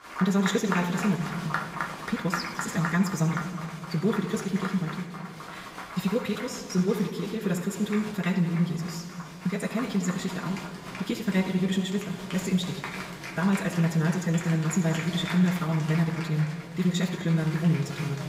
und er soll die Schlüsselgewalt für das Himmelreich haben. Petrus, das ist ein ganz besonderer Symbol für die christlichen Kirchen heute. Die Figur Petrus, Symbol für die Kirche, für das Christentum, verrät den Juden Jesus. Und jetzt erkenne ich in dieser Geschichte auch, die Kirche verrät ihre jüdischen Geschwister, lässt sie im Stich. Damals als die Nationalsozialistinnen massenweise jüdische Kinder, Frauen und Männer deportieren, deren Geschäfte plündern, die Wohnungen zertrümmern.